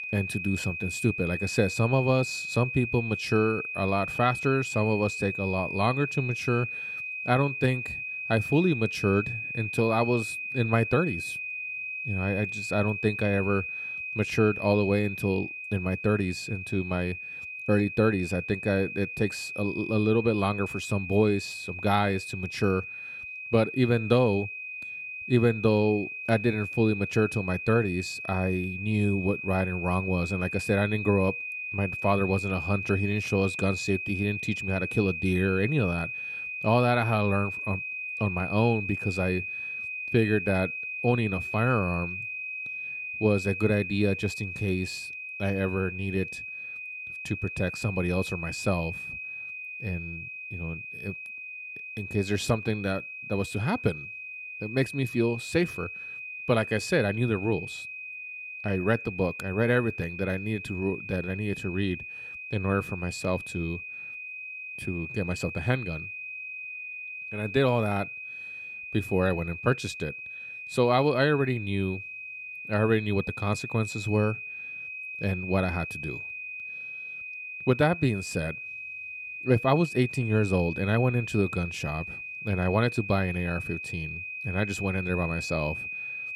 and to do something stupid. like i said, some of us, some people mature a lot faster. some of us take a lot longer to mature. i don't think i fully matured until i was in my 30s. you know, i, I just, i don't think i ever matured all the way until, in my thirties, into my early thirties, I think I, it takes a, a little bit longer for some boys, some guys, to mature. But even though, even though I didn't fully mature till my thirties, I knew what right and wrong was. And like I said, I didn't grow up. My father wasn't a hunter. He didn't show us gun safety. He didn't teach me how to kill a deer or any of that. All that I had to learn from, on my own because I figured that owning a firearm was a good idea just in case. I ever needed to protect somebody else or myself, and you know, if, in case there's something that that was to happen, it makes me feel safer. But like I said, I knew the rules. I read the book. I read everything that I needed to that I needed to read in order for myself to to get myself the handgun. And I did all that before I went and purchased it. So I w- I already knew. I already knew what the consequences were. And what I had to do. With that being said, if I was eighteen years old and I went into the gun shop and I wanted to buy an AR fifteen and I just went in there by myself,